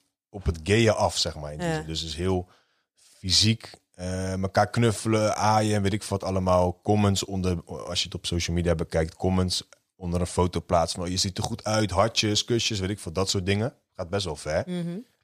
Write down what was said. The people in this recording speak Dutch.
op het geen af zeg maar. Ja. Dus het is heel fysiek, uh, elkaar knuffelen, aaien en weet ik wat allemaal. Comments onder als je het op social media bekijkt, comments onder een foto plaatsen. Maar je ziet er goed uit, hartjes, kusjes, weet ik wat. Dat soort dingen gaat best wel ver.